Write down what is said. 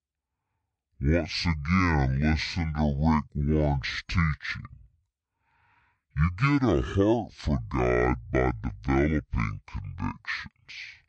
Once again, listen to Rick Warren's teaching You get a heart for God by developing convictions,